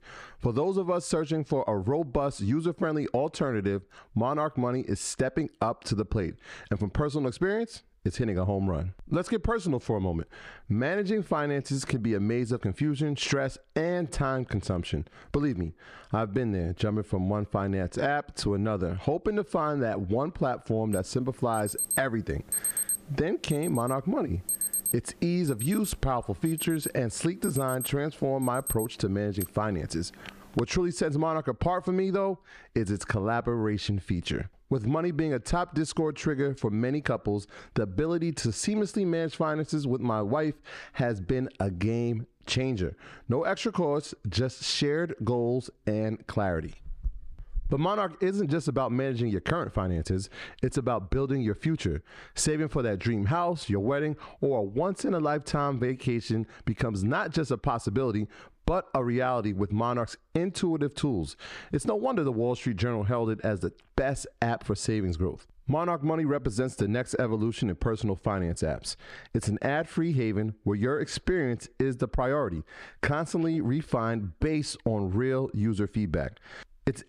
For those of us searching for a robust, user friendly alternative, Monarch Money is stepping up to the plate. And from personal experience, it's hitting a home run. Let's get personal for a moment. Managing finances can be a maze of confusion, stress, and time consumption. Believe me, I've been there, jumping from one finance app to another, hoping to find that one platform that simplifies everything. Then came Monarch Money. Its ease of use, powerful features, and sleek design transformed my approach to managing finances. What truly sets Monarch apart for me, though, is its collaboration feature. With money being a top Discord trigger for many couples, the ability to seamlessly manage finances with my wife has been a game changer. No extra costs, just shared goals and clarity. But Monarch isn't just about managing your current finances, it's about building your future. Saving for that dream house, your wedding, or a once in a lifetime vacation becomes not just a possibility. But a reality with Monarch's intuitive tools. It's no wonder the Wall Street Journal held it as the best app for savings growth. Monarch Money represents the next evolution in personal finance apps. It's an ad free haven where your experience is the priority, constantly refined based on real user feedback. It's